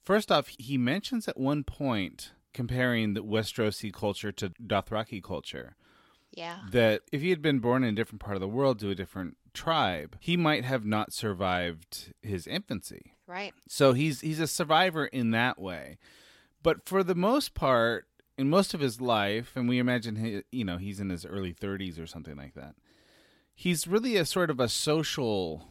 First off, he mentions at one point comparing the Westerosi culture to Dothraki culture. Yeah. That if he had been born in a different part of the world to a different tribe, he might have not survived his infancy. Right. So he's he's a survivor in that way. But for the most part, in most of his life, and we imagine he, you know, he's in his early 30s or something like that. He's really a sort of a social